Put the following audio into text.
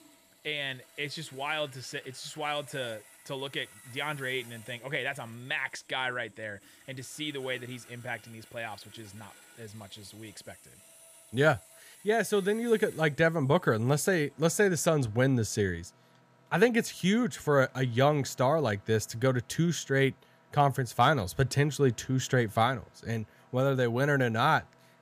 And it's just wild to say it's just wild to so look at DeAndre Ayton and think, okay, that's a max guy right there. And to see the way that he's impacting these playoffs, which is not as much as we expected. Yeah. Yeah. So then you look at like Devin Booker. And let's say, let's say the Suns win the series. I think it's huge for a young star like this to go to two straight conference finals, potentially two straight finals. And whether they win it or not,